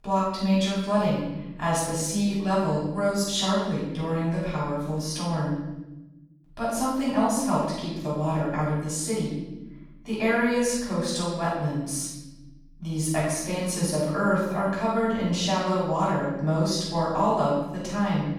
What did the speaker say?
blocked major flooding as the sea level rose sharply during the powerful storm. But something else helped keep the water out of the city the area's coastal wetlands. These expanses of earth are covered in shallow water most or all of the time.